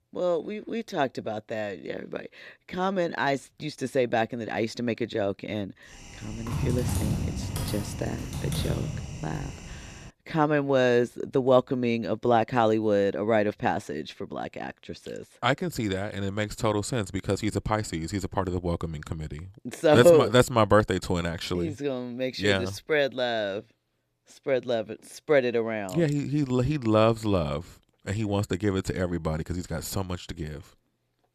Well, we, we talked about that. Everybody, Common. I used to say back in the. I used to make a joke and, Common, if you're listening, it's just that a joke. Laugh. Common was the welcoming of Black Hollywood, a rite of passage for Black actresses. I can see that, and it makes total sense because he's a Pisces. He's a part of the welcoming committee. So that's my, that's my birthday twin, actually. He's gonna make sure yeah. to spread love. Spread love. Spread it around. Yeah, he he, he loves love and he wants to give it to everybody because he's got so much to give